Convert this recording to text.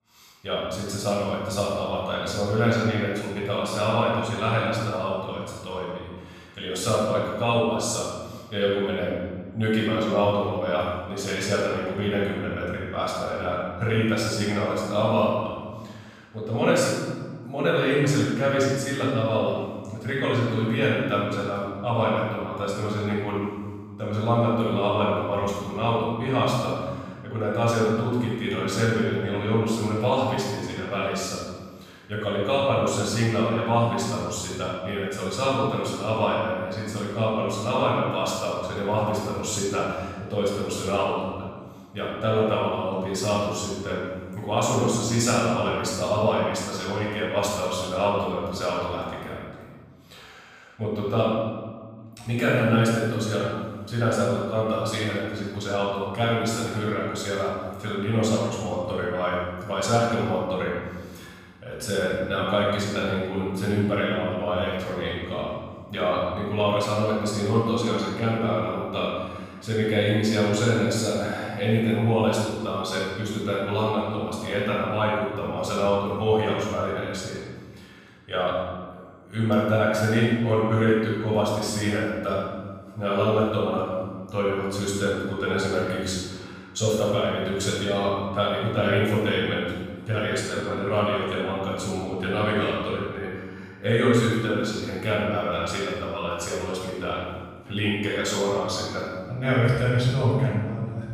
Ja sitten se sanoo, että saat avata. Ja se on yleensä niin, että sulla pitää olla se avain tosi lähellä sitä autoa, että se toimii. Eli jos saat vaikka kaupassa ja joku menee nykimään sun auton ovea, niin se ei sieltä niinku 50 metrin päästä enää riitä se signaalista avaamaan. Mutta monessa, monelle ihmiselle kävisit sillä tavalla, että rikolliset oli vienyt tämmöisellä avaimettomalla tai tämmöisellä niin tämmöisen langattomilla avaimilla varustetun auton pihasta. Ja kun näitä asioita tutkittiin, niin oli selvinnyt, että niillä oli ollut semmoinen vahvistin siinä välissä, joka oli kaapannut sen signaalin ja vahvistanut sitä niin, että se oli saavuttanut sen avaimen, ja sitten se oli kaapannut sen avaimen vastauksen ja vahvistanut sitä ja toistanut sen autolle. Ja tällä tavalla oltiin saatu sitten niin kuin asunnossa sisällä olevista avaimista se oikea vastaus sille autolle, että se auto lähti käyntiin. Mutta tota, mikäänhän näistä ei tosiaan sinänsä ota kantaa siihen, että sitten kun se auto on käynnissä, niin hyrrääkö siellä, siellä, dinosaurusmoottori vai, vai sähkömoottori. Että nämä on kaikki sitä niin kuin sen ympärillä olevaa elektroniikkaa. Ja niin kuin Laura sanoi, niin siinä on tosiaan se känväylä, mutta se mikä ihmisiä usein näissä eniten huolestuttaa on se, että pystytäänkö langattomasti etänä vaikuttamaan sen auton ohjausvälineisiin. Ja ymmärtääkseni on pyritty kovasti siihen, että Nämä langattomana toimivat systeemit, kuten esimerkiksi softapäivitykset ja tämä, niin kuin tämä infotainment-järjestelmä, eli radiot ja mankatsun muut ja navigaattorit, niin ei olisi yhteydessä siihen can sillä tavalla, että siellä olisi mitään linkkejä suoraan sinne. Ja ne on yhteydessä